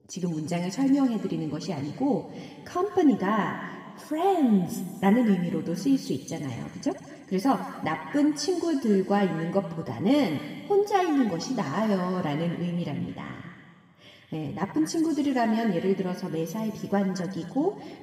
지금 문장을 설명해 드리는 것이 아니고 company가 friends라는 의미로도 쓸수 있잖아요, 그죠 그래서 나쁜 친구들과 있는 것보다는 혼자 있는 것이 나아요. 라는 의미랍니다. 네, 나쁜 친구들이라면 예를 들어서 매사에 비관적이고,